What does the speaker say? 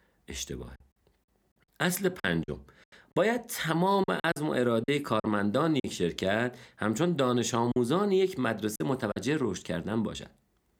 اشتباهه اصل پنجم باید تمام از و اراده کارمندان یک شرکت همچون دانش آموزان یک مدرسه متوجه رشد کردن باشد